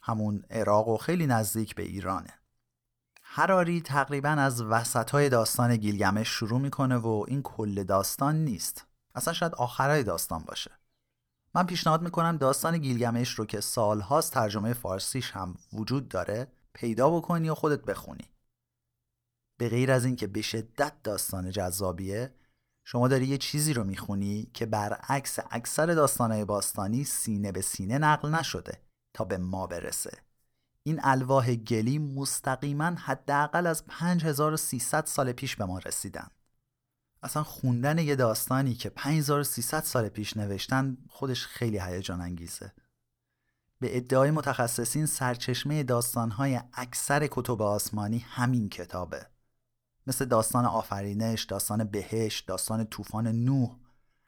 همون عراق و خیلی نزدیک به ایرانه هراری تقریبا از وسط داستان گیلگمه شروع میکنه و این کل داستان نیست اصلا شاید آخرای داستان باشه من پیشنهاد میکنم داستان گیلگمش رو که سالهاست ترجمه فارسیش هم وجود داره پیدا بکنی و خودت بخونی به غیر از اینکه به شدت داستان جذابیه شما داری یه چیزی رو میخونی که برعکس اکثر داستان‌های باستانی سینه به سینه نقل نشده تا به ما برسه این الواه گلی مستقیما حداقل از 5300 سال پیش به ما رسیدن اصلا خوندن یه داستانی که 5300 سال پیش نوشتن خودش خیلی هیجان انگیزه به ادعای متخصصین سرچشمه داستانهای اکثر کتب آسمانی همین کتابه مثل داستان آفرینش، داستان بهش، داستان طوفان نوح